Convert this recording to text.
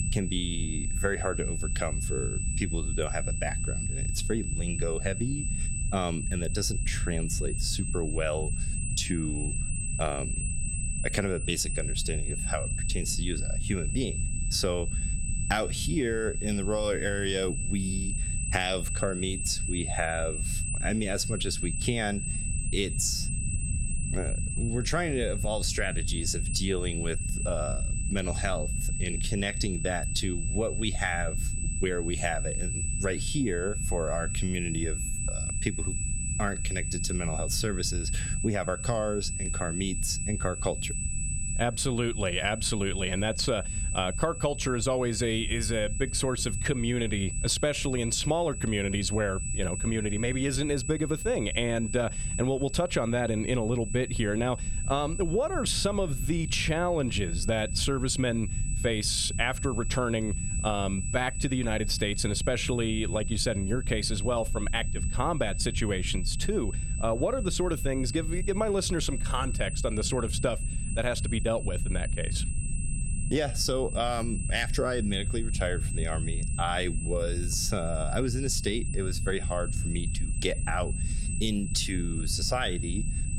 can be very hard to overcome for people who don't have a background in it, it's very lingo heavy, um, and that doesn't translate super well to um, a kind of a basic understanding of how it pertains to you as a human being. So, out here in the rural area, we have car meets we have i mean as much as we can it's uh, we're trying to evolve strategies of dealing with uh mental health and connecting that to what we have where we have it and right here for our community of uh, people who aren't connected to mental health services we have our cars and car meets and car culture absolutely absolutely and that's a uh, uh, car culture is always a is a big source of community especially in smaller communities where you know community maybe isn't as big of a thing and uh, and we'll, we'll touch on that in in a little bit here now um, what are some of the challenges that servicemen face after returning um, back to the United States, and especially, like you said in your case as well, from active combat situations too. Uh, what are the sort of things? Give give my listeners some context on the sort of stuff that has to be dealt with in that case. Yeah. So um, after I had medically retired from the army, I was uh, I was in a state. It was very hard for me to get out into society